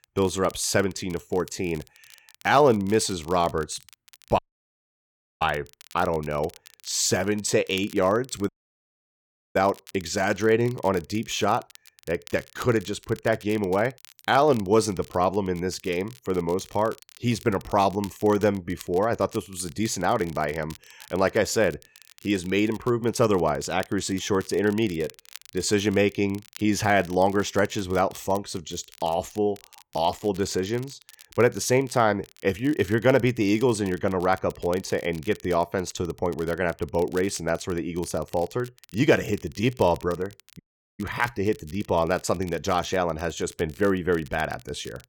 bills are up 17 to 14 allen misses roberts by i don't know Seven to eight yards without exaggerating on a deep shot that, that could have just put that game away. Allen wasn't the problem in this game for the most part. He's been a problem for them before. I thought this was a decent outing by him. And like I said, he has made improvements otherwise accuracy, short to intermediate, decision making. He's had longer stretches without funks of just awful, awful decisions. But at the same time, if you if you're gonna beat the Eagles and you're gonna rack up points and get the offense to the point where they're gonna have to boat race, and that's where the Eagles have faltered, you gotta hit the deep ball, brother. You have to hit the deep ball, and that's something that Josh Allen has just been very, very bad at this year.